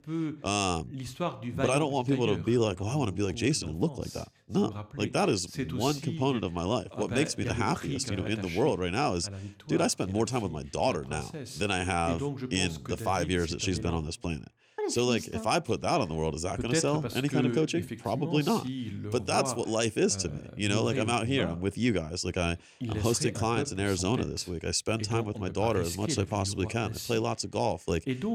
um, but i don't want people to be like well i want to be like jason and look like that no like that is one component of my life what makes me the happiest you know in the world right now is dude i spend more time with my daughter now than i have in the five years that she's been on this planet so, like, if I put that on the world, is that going to sell any kind of coaching? Probably not. Mm. But that's what life is to me. You know, like, I'm out here, I'm with you guys. Like, I, I'm i hosting clients in Arizona this week. I spend time with my daughter as much as I possibly can. I play lots of golf. Like,